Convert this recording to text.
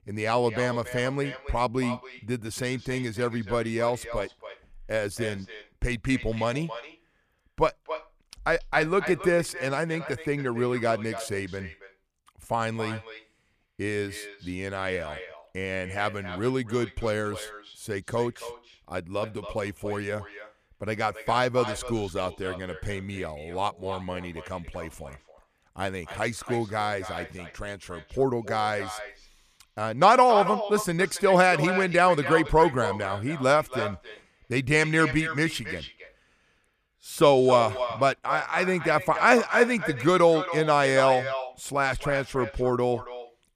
in the Alabama family probably did the same thing as everybody else, but as in paid people money. But I I look at this and I think the thing that really got Nick Saban finally is the NIL and having really good players say, Coach, I'd love to play for you. But I got five other schools out there gonna pay me a lot more money to come play for them. I think high school guys, I think transfer portal guys, uh, not all of them. Listen, Nick still had. He went down with a great program. Now he left, and they damn near beat Michigan. So, uh, but I, I think that. I, I think the good old NIL slash transfer portal,